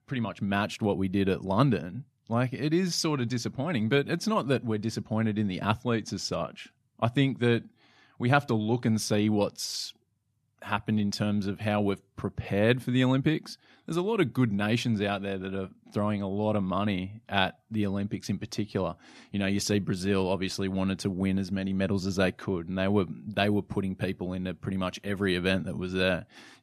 Pretty much matched what we did at London. Like, it is sort of disappointing, but it's not that we're disappointed in the athletes as such. I think that we have to look and see what's happened in terms of how we've prepared for the olympics there's a lot of good nations out there that are throwing a lot of money at the olympics in particular you know you see brazil obviously wanted to win as many medals as they could and they were they were putting people into pretty much every event that was there